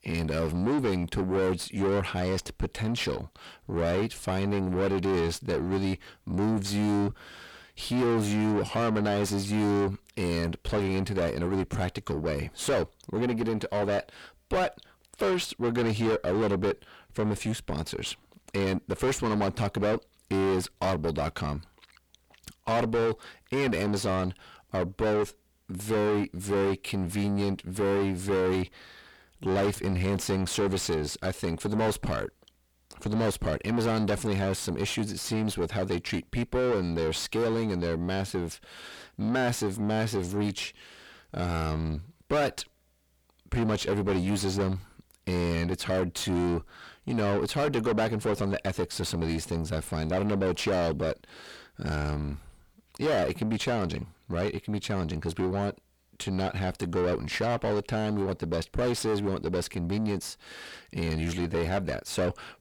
and of moving towards your highest potential, right? Finding what it is that really moves you, heals you, harmonizes you, and plugging into that in a really practical way. So, we're gonna get into all that. But first, we're gonna hear a little bit from a few sponsors. And the first one I wanna talk about is audible.com audible and amazon are both very, very convenient, very, very life-enhancing services, i think, for the most part. for the most part, amazon definitely has some issues, it seems, with how they treat people and their scaling and their massive, massive, massive reach. Um, but pretty much everybody uses them, and it's hard to, you know, it's hard to go back and forth on the ethics of some of these things, i find. i don't know about y'all, but um, yeah, it can be challenging, right? It can be challenging because we want to not have to go out and shop all the time. We want the best prices. We want the best convenience. And usually they have that. So,